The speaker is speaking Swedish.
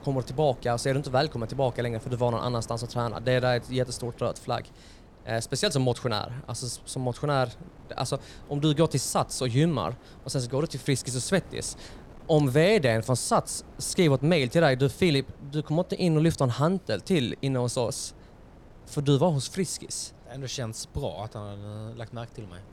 kommer du tillbaka och så är du inte välkommen tillbaka längre för du var någon annanstans och tränade. Det där är ett jättestort rött flagg. Speciellt som motionär. Alltså, som motionär. Alltså, om du går till Sats och gymmar och sen så går du till Friskis och Svettis. Om VDn från Sats skriver ett mejl till dig, du Filip, du kommer inte in och lyfter en hantel till inne hos oss. För du var hos Friskis. Det ändå känns ändå känts bra att han har lagt märke till mig.